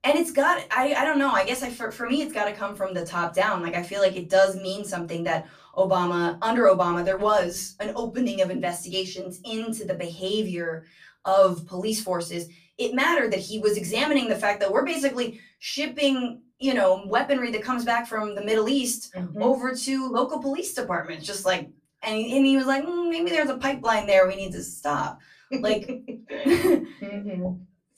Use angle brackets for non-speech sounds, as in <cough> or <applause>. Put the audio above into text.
and it's got i, I don't know i guess i for, for me it's got to come from the top down like i feel like it does mean something that obama under obama there was an opening of investigations into the behavior of police forces it mattered that he was examining the fact that we're basically shipping you know weaponry that comes back from the middle east mm-hmm. over to local police departments just like and he, and he was like mm, maybe there's a pipeline there we need to stop like <laughs> <laughs> mm-hmm.